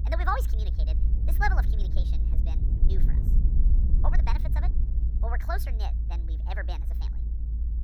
And though we've always communicated, this level of communication has been new for us. What were the benefits of it? Well, we're closer knit than we've ever been as a family.